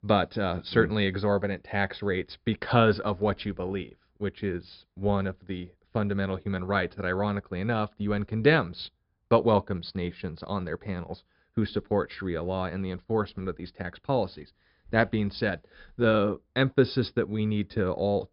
but uh, certainly exorbitant tax rates because of what you believe. Which is one of the fundamental human rights that, ironically enough, the UN condemns but welcomes nations on their panels who support Sharia law and the enforcement of these tax policies. That being said, the emphasis that we need to all